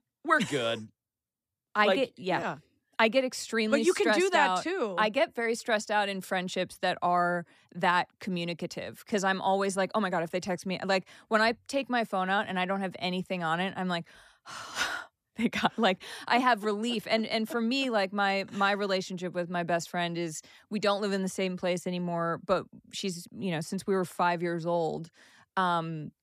we're good i like, get yeah, yeah. I get extremely stressed. You can stressed do that out. too. I get very stressed out in friendships that are that communicative. Cause I'm always like, oh my God, if they text me like when I take my phone out and I don't have anything on it, I'm like, oh, they got like I have relief. And and for me, like my my relationship with my best friend is we don't live in the same place anymore, but she's, you know, since we were five years old. Um,